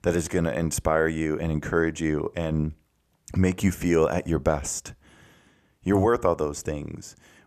that is going to inspire you and encourage you and make you feel at your best. You're worth all those things.